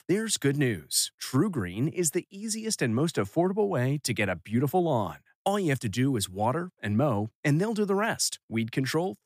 there's good news. True Green is the easiest and most affordable way to get a beautiful lawn. All you have to do is water and mow, and they'll do the rest: weed control,